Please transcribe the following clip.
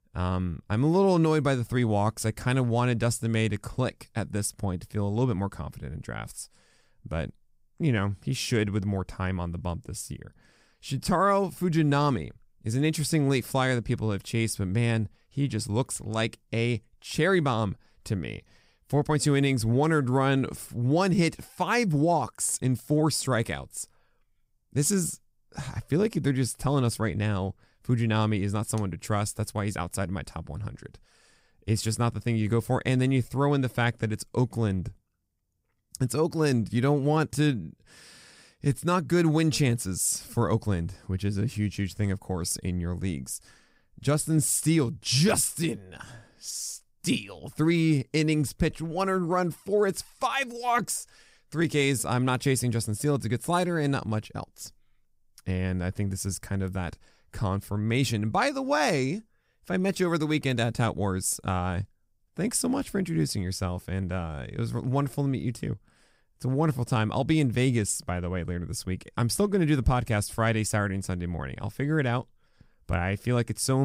Um, I'm a little annoyed by the three walks. I kind of wanted Dustin May to click at this point to feel a little bit more confident in drafts, but you know he should with more time on the bump this year. Shitaro Fujinami is an interesting late flyer that people have chased, but man, he just looks like a cherry bomb to me. Four point two innings, one earned run, one hit, five walks, and four strikeouts. This is, I feel like they're just telling us right now Fujinami is not someone to trust. That's why he's outside of my top 100. It's just not the thing you go for. And then you throw in the fact that it's Oakland. It's Oakland. You don't want to, it's not good win chances for Oakland, which is a huge, huge thing, of course, in your leagues. Justin Steele. Justin Steele. Three innings pitch, one earned run, four, it's five walks. Three Ks. I'm not chasing Justin Steele. It's a good slider and not much else. And I think this is kind of that confirmation. And by the way, if I met you over the weekend at TAT Wars, uh thanks so much for introducing yourself, and uh it was wonderful to meet you too. It's a wonderful time. I'll be in Vegas by the way later this week. I'm still going to do the podcast Friday, Saturday, and Sunday morning. I'll figure it out, but I feel like it's so